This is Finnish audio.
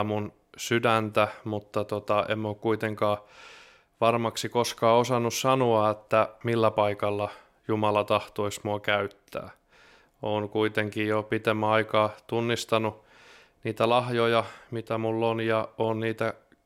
mun sydäntä, mutta tota, en ole kuitenkaan varmaksi koskaan osannut sanoa, että millä paikalla Jumala tahtoisi mua käyttää. Olen kuitenkin jo pitemmän aikaa tunnistanut niitä lahjoja, mitä mulla on, ja on niitä